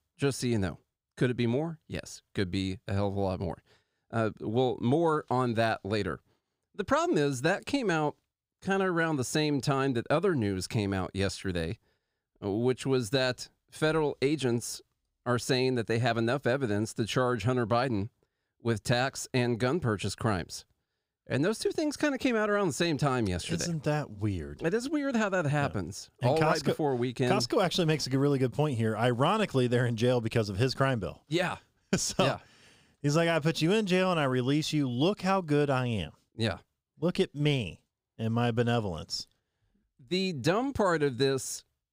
just so you know. Could it be more? Yes, could be a hell of a lot more. Uh, well, more on that later. The problem is that came out kind of around the same time that other news came out yesterday. Which was that federal agents are saying that they have enough evidence to charge Hunter Biden with tax and gun purchase crimes, and those two things kind of came out around the same time yesterday. Isn't that weird? It is weird how that happens yeah. all Costco, right before weekend. Costco actually makes a really good point here. Ironically, they're in jail because of his crime bill. Yeah, so yeah. he's like, "I put you in jail and I release you. Look how good I am. Yeah, look at me and my benevolence." The dumb part of this.